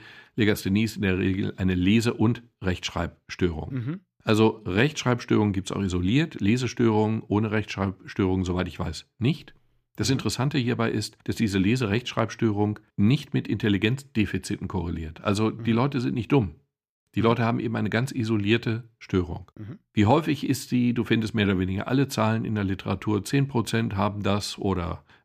Legasthenie ist in der Regel eine Lese- und Rechtschreibstörung. Mhm. Also Rechtschreibstörungen gibt es auch isoliert. Lesestörungen ohne Rechtschreibstörungen, soweit ich weiß, nicht. Das Interessante hierbei ist, dass diese Lese-Rechtschreibstörung nicht mit Intelligenzdefiziten korreliert. Also die Leute sind nicht dumm. Die Leute haben eben eine ganz isolierte Störung. Mhm. Wie häufig ist sie, du findest mehr oder weniger alle Zahlen in der Literatur, 10% haben das oder